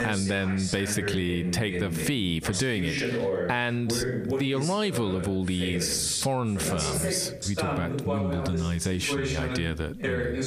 and then basically take the fee for doing it and the arrival of all these foreign firms we talk about wimbledonization the idea that you know